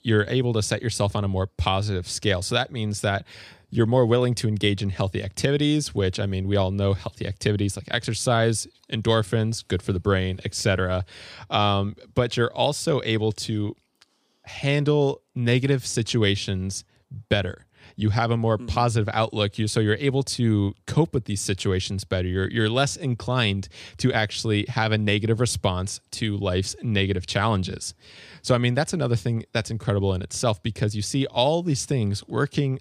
you're able to set yourself on a more positive scale so that means that you're more willing to engage in healthy activities which i mean we all know healthy activities like exercise endorphins good for the brain etc um, but you're also able to handle negative situations better you have a more mm-hmm. positive outlook, so you're able to cope with these situations better. You're, you're less inclined to actually have a negative response to life's negative challenges. So, I mean, that's another thing that's incredible in itself, because you see all these things working